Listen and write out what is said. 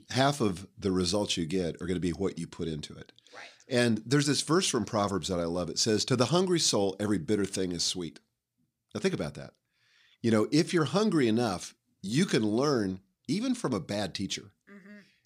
half of the results you get are going to be what you put into it. Right. And there's this verse from Proverbs that I love it says, To the hungry soul, every bitter thing is sweet. Now, think about that. You know, if you're hungry enough, you can learn even from a bad teacher.